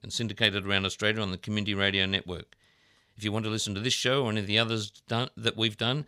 and syndicated around Australia on the Community Radio Network. If you want to listen to this show or any of the others that we've done,